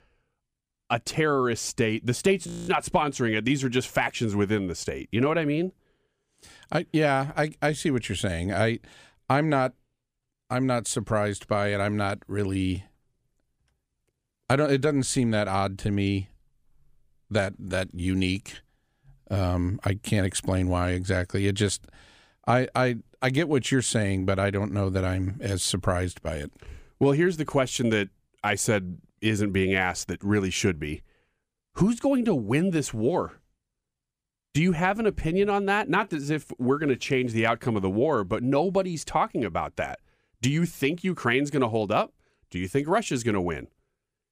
a terrorist state. The state's not sponsoring it. These are just factions within the state. You know what I mean? I Yeah, I, I see what you're saying. I I'm not. I'm not surprised by it. I'm not really I don't it doesn't seem that odd to me that that unique. Um, I can't explain why exactly. It just I, I I get what you're saying, but I don't know that I'm as surprised by it. Well, here's the question that I said isn't being asked that really should be. Who's going to win this war? Do you have an opinion on that? Not as if we're gonna change the outcome of the war, but nobody's talking about that do you think ukraine's going to hold up do you think russia's going to win